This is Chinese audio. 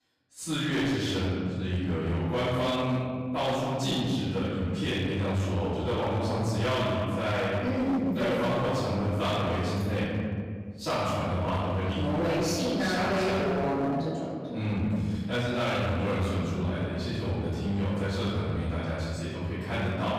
《四月之声》是一个由官方到处禁止的影片，可以这样说、哦，就在网络上，只要你在、嗯、在防火墙的范围之内。上传的话都会立刻什么微信啊、微博啊这种的。嗯，但是当然也很多人存出来的，也谢谢我们的听友在社团里面，大家其实也都可以看得到